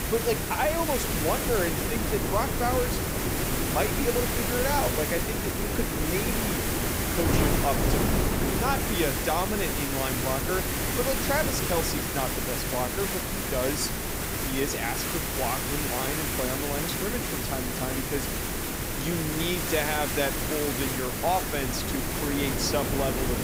But like I almost wonder and think that Brock Bowers might be able to figure it out. Like I think that you could maybe Coach him up to not be a dominant in line blocker, but like Travis Kelsey's not the best blocker, but he does. He is asked to block in line and play on the line of scrimmage from time to time because you need to have that fold in your offense to create some level of